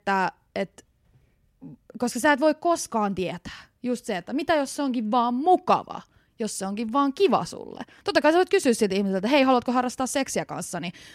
että, koska sä et voi koskaan tietää just se, että mitä jos se onkin vaan mukava, jos se onkin vaan kiva sulle. Totta kai sä voit kysyä sieltä ihmiseltä, että hei, haluatko harrastaa seksiä kanssani,